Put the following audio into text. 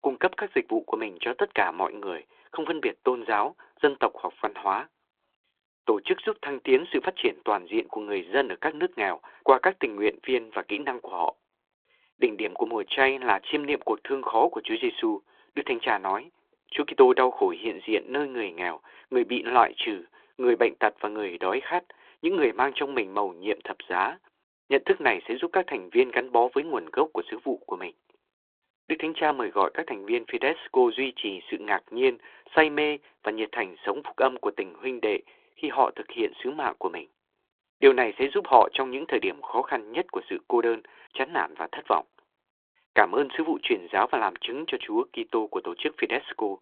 cung cấp các dịch vụ của mình cho tất cả mọi người, không phân biệt tôn giáo, dân tộc hoặc văn hóa. Tổ chức giúp thăng tiến sự phát triển toàn diện của người dân ở các nước nghèo qua các tình nguyện viên và kỹ năng của họ. Đỉnh điểm của mùa chay là chiêm niệm cuộc thương khó của Chúa Giêsu. Đức Thánh Cha nói, Chúa Kitô đau khổ hiện diện nơi người nghèo, người bị loại trừ, người bệnh tật và người đói khát, những người mang trong mình màu nhiệm thập giá. Nhận thức này sẽ giúp các thành viên gắn bó với nguồn gốc của sứ vụ của mình. Đức Thánh Cha mời gọi các thành viên Fidesco duy trì sự ngạc nhiên, say mê và nhiệt thành sống phúc âm của tình huynh đệ khi họ thực hiện sứ mạng của mình. Điều này sẽ giúp họ trong những thời điểm khó khăn nhất của sự cô đơn, chán nản và thất vọng. Cảm ơn sứ vụ truyền giáo và làm chứng cho Chúa Kitô của tổ chức Fidesco.